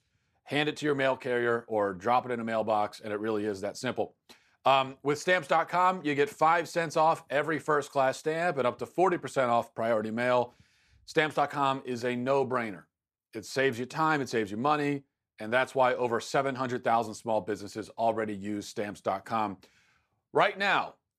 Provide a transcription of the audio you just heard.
hand it to your mail carrier or drop it in a mailbox, and it really is that simple. Um, with stamps.com, you get five cents off every first class stamp and up to 40% off priority mail. Stamps.com is a no brainer, it saves you time, it saves you money. And that's why over 700,000 small businesses already use stamps.com. Right now,